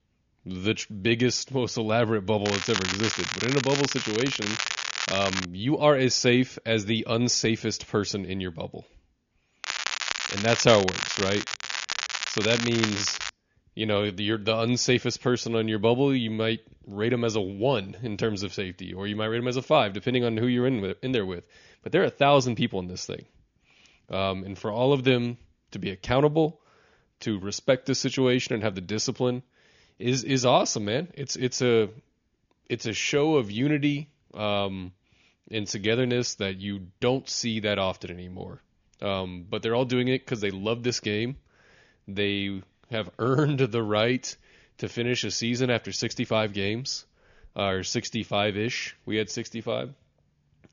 the biggest, most elaborate bubble that's ever existed. But in a bubble situation, um, you are as safe as the unsafest person in your bubble. And that's how it works. Right. So that means, you know, the, you're the unsafest person on your bubble. You might rate them as a one in terms of safety or you might rate them as a five, depending on who you're in, with, in there with. But there are a thousand people in this thing. Um, and for all of them to be accountable, to respect the situation and have the discipline is, is awesome, man. It's it's a it's a show of unity um, and togetherness that you don't see that often anymore um but they're all doing it cuz they love this game. They have earned the right to finish a season after 65 games uh, or 65ish. We had 65